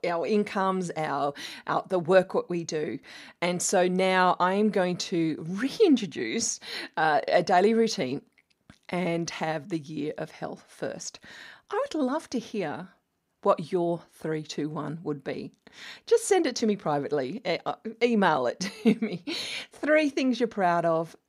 our, our incomes our our the work what we do and so now i am going to reintroduce uh, a daily routine and have the year of health first i would love to hear What your 321 would be. Just send it to me privately, email it to me. Three things you're proud of,